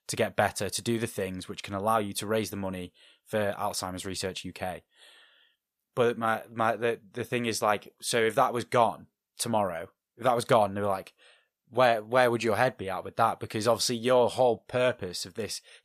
to get better, to do the things which can allow you to raise the money for Alzheimer's Research UK. But my my the, the thing is like so if that was gone tomorrow, if that was gone, they are like where where would your head be at with that? Because obviously your whole purpose of this